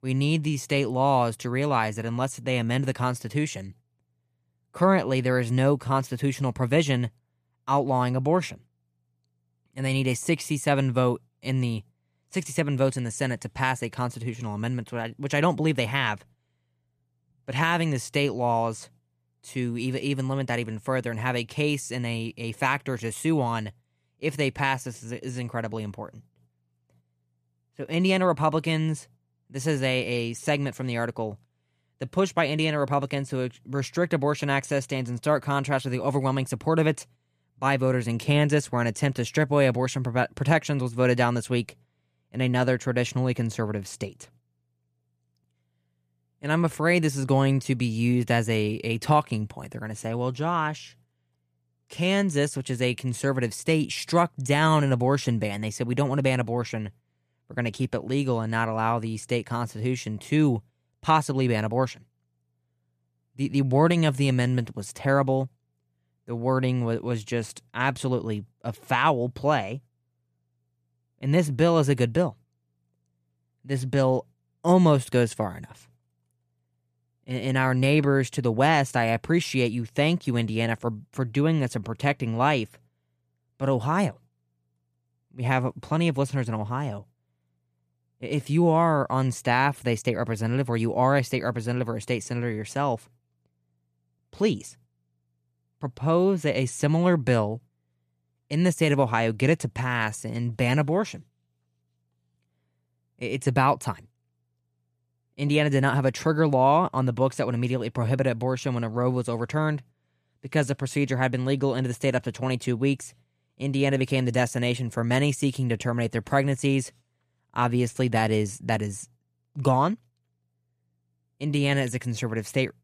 we need these state laws to realize that unless they amend the Constitution currently there is no constitutional provision outlawing abortion and they need a 67 vote in the 67 votes in the Senate to pass a constitutional amendment, which I don't believe they have. But having the state laws to even limit that even further and have a case and a, a factor to sue on, if they pass this, is, is incredibly important. So, Indiana Republicans, this is a, a segment from the article. The push by Indiana Republicans to restrict abortion access stands in stark contrast to the overwhelming support of it by voters in Kansas, where an attempt to strip away abortion protections was voted down this week. In another traditionally conservative state. And I'm afraid this is going to be used as a, a talking point. They're going to say, well, Josh, Kansas, which is a conservative state, struck down an abortion ban. They said, we don't want to ban abortion. We're going to keep it legal and not allow the state constitution to possibly ban abortion. The, the wording of the amendment was terrible, the wording was just absolutely a foul play. And this bill is a good bill. This bill almost goes far enough. In our neighbors to the west, I appreciate you thank you, Indiana, for, for doing this and protecting life. But Ohio, we have plenty of listeners in Ohio. If you are on staff, a state representative or you are a state representative or a state senator yourself, please propose a similar bill. In the state of Ohio, get it to pass and ban abortion. It's about time. Indiana did not have a trigger law on the books that would immediately prohibit abortion when a road was overturned. Because the procedure had been legal into the state up to 22 weeks, Indiana became the destination for many seeking to terminate their pregnancies. Obviously, that is that is gone. Indiana is a conservative state.